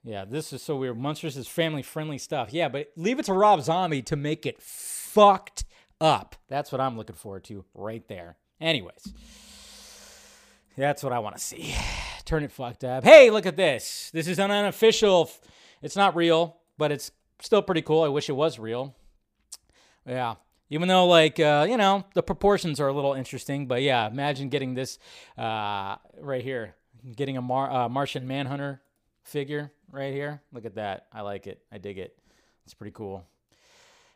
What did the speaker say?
Yeah, this is so weird. Munsters is family friendly stuff. Yeah, but leave it to Rob Zombie to make it fucked up. That's what I'm looking forward to right there. Anyways, that's what I want to see. Turn it fucked up. Hey, look at this. This is an unofficial. F- it's not real, but it's still pretty cool. I wish it was real. Yeah even though like uh, you know the proportions are a little interesting but yeah imagine getting this uh, right here getting a Mar- uh, martian manhunter figure right here look at that i like it i dig it it's pretty cool